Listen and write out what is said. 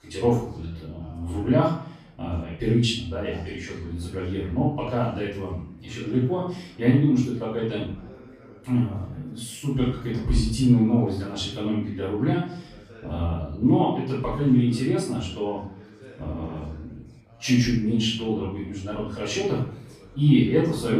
будет в рублях первично, да, а пересчет будет за рубля в евро. Но пока до этого еще далеко. Я не думаю, что это какая-то э, супер, какая-то позитивная новость для нашей экономики, для рубля. Э, но это, по крайней мере, интересно, что э, чуть-чуть меньше доллара будет в международных расчетах. И это, в свою